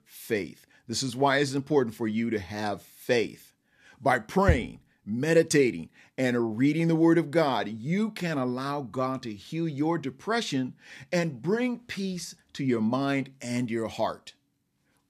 faith. This is why it's important for you to have faith. By praying, meditating, and reading the Word of God, you can allow God to heal your depression and bring peace to your mind and your heart.